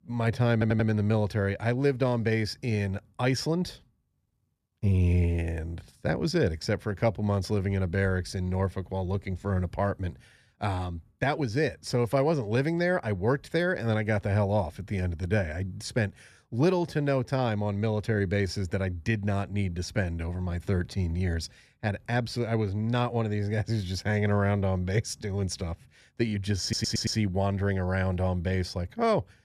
my time in the military, I lived on base in Iceland. And that was it, except for a couple months living in a barracks in Norfolk while looking for an apartment. Um, that was it. So, if I wasn't living there, I worked there and then I got the hell off at the end of the day. I spent little to no time on military bases that I did not need to spend over my 13 years. Had absolutely, I was not one of these guys who's just hanging around on base doing stuff that you just see wandering around on base, like, oh,